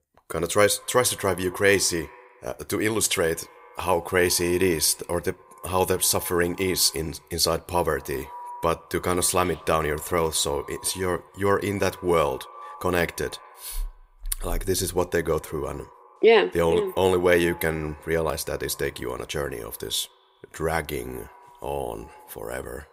kind of tries tries to drive you crazy uh, to illustrate how crazy it is or the how the suffering is in, inside poverty, but to kind of slam it down your throat so it's you you're in that world connected. Like this is what they go through and Yeah. The ol- yeah. only way you can realize that is take you on a journey of this dragging on forever